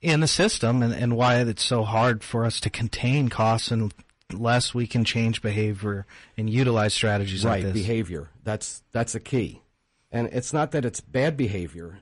in the system and, and why it's so hard for us to contain costs unless we can change behavior and utilize strategies. Right, like Right. Behavior. That's that's a key and it's not that it's bad behavior